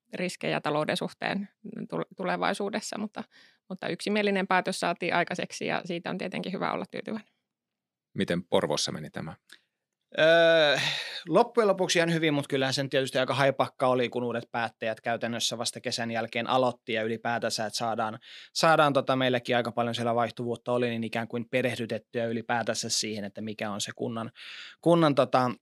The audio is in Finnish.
riskejä talouden suhteen tulevaisuudessa, mutta, mutta yksimielinen päätös saatiin aikaiseksi ja siitä on tietenkin hyvä olla tyytyväinen. Miten Porvossa meni tämä? Öö, loppujen lopuksi ihan hyvin, mutta kyllähän sen tietysti aika haipakka oli, kun uudet päättäjät käytännössä vasta kesän jälkeen aloitti ja ylipäätänsä että saadaan, saadaan tota, meilläkin aika paljon siellä vaihtuvuutta oli, niin ikään kuin perehdytettyä ylipäätänsä siihen, että mikä on se kunnan, kunnan tai